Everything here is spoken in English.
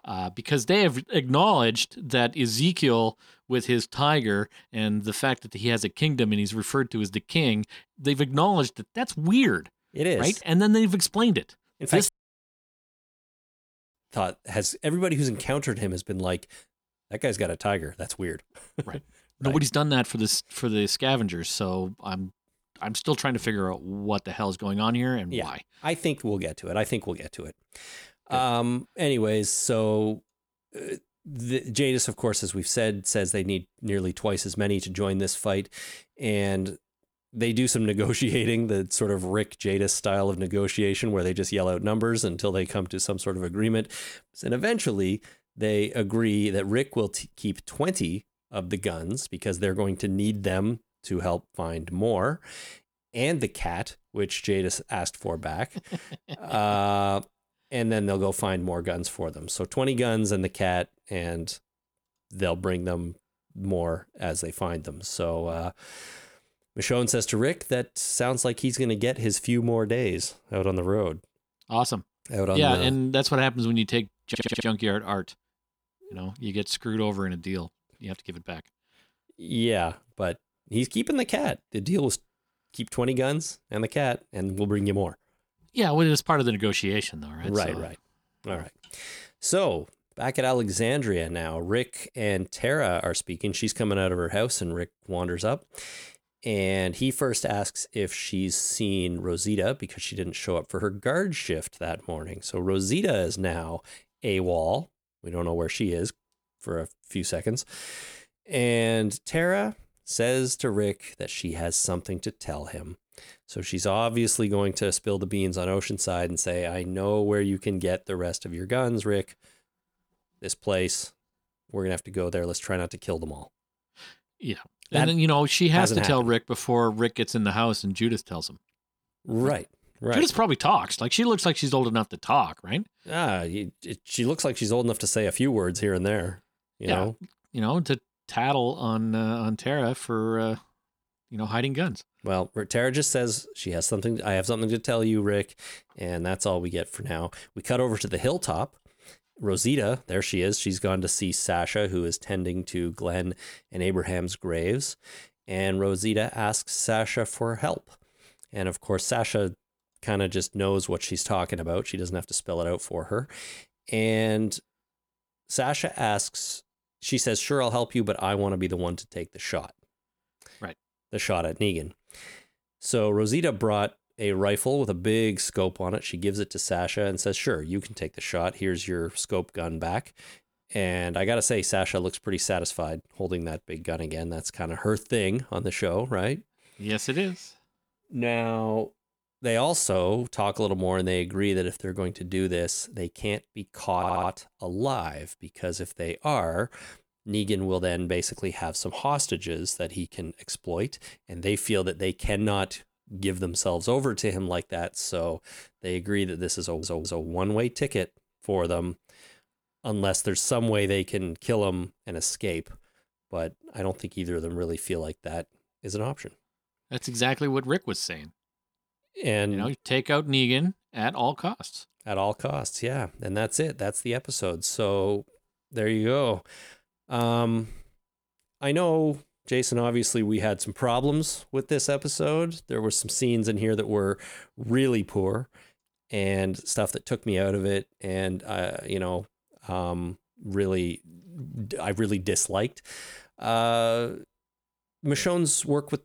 because they have acknowledged that Ezekiel with his tiger and the fact that he has a kingdom and he's referred to as the king. They've acknowledged that that's weird. It is right, and then they've explained it. In fact, this thought has everybody who's encountered him has been like, that guy's got a tiger. That's weird. Right. right. Nobody's done that for this for the scavengers. So I'm. I'm still trying to figure out what the hell is going on here and yeah, why. I think we'll get to it. I think we'll get to it. Okay. Um, anyways, so uh, the, Jadis, of course, as we've said, says they need nearly twice as many to join this fight. And they do some negotiating, the sort of Rick Jadis style of negotiation, where they just yell out numbers until they come to some sort of agreement. And eventually they agree that Rick will t- keep 20 of the guns because they're going to need them to help find more and the cat which Jadis asked for back. uh and then they'll go find more guns for them. So 20 guns and the cat and they'll bring them more as they find them. So uh Michonne says to Rick that sounds like he's going to get his few more days out on the road. Awesome. Out on yeah, the... and that's what happens when you take junkyard art, you know, you get screwed over in a deal. You have to give it back. Yeah, but He's keeping the cat. The deal was, keep twenty guns and the cat, and we'll bring you more. Yeah, well, it was part of the negotiation, though, right? Right, so. right. All right. So back at Alexandria now. Rick and Tara are speaking. She's coming out of her house, and Rick wanders up, and he first asks if she's seen Rosita because she didn't show up for her guard shift that morning. So Rosita is now a wall. We don't know where she is for a few seconds, and Tara. Says to Rick that she has something to tell him. So she's obviously going to spill the beans on Oceanside and say, I know where you can get the rest of your guns, Rick. This place, we're going to have to go there. Let's try not to kill them all. Yeah. That and, then, you know, she has to tell happened. Rick before Rick gets in the house and Judith tells him. Right. Right. Judith probably talks. Like she looks like she's old enough to talk, right? Yeah. She looks like she's old enough to say a few words here and there, you yeah. know? You know, to. Tattle on uh, on Tara for uh, you know hiding guns. Well, Tara just says she has something. I have something to tell you, Rick, and that's all we get for now. We cut over to the hilltop. Rosita, there she is. She's gone to see Sasha, who is tending to Glenn and Abraham's graves. And Rosita asks Sasha for help, and of course Sasha kind of just knows what she's talking about. She doesn't have to spell it out for her. And Sasha asks. She says, Sure, I'll help you, but I want to be the one to take the shot. Right. The shot at Negan. So Rosita brought a rifle with a big scope on it. She gives it to Sasha and says, Sure, you can take the shot. Here's your scope gun back. And I got to say, Sasha looks pretty satisfied holding that big gun again. That's kind of her thing on the show, right? Yes, it is. Now, they also talk a little more and they agree that if they're going to do this, they can't be caught alive because if they are, Negan will then basically have some hostages that he can exploit. And they feel that they cannot give themselves over to him like that. So they agree that this is a one way ticket for them, unless there's some way they can kill him and escape. But I don't think either of them really feel like that is an option. That's exactly what Rick was saying. And you know, you take out Negan at all costs. At all costs. Yeah. And that's it. That's the episode. So there you go. Um I know Jason obviously we had some problems with this episode. There were some scenes in here that were really poor and stuff that took me out of it and uh, you know um really I really disliked. Uh Michonne's work with